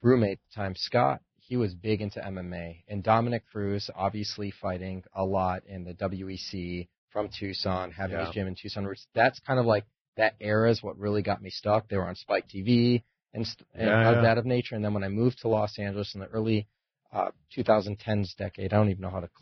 roommate at the time, Scott. He Was big into MMA and Dominic Cruz, obviously fighting a lot in the WEC from Tucson, having yeah. his gym in Tucson roots. That's kind of like that era is what really got me stuck. They were on Spike TV and, st- yeah, and yeah. that of nature. And then when I moved to Los Angeles in the early uh, 2010s decade, I don't even know how to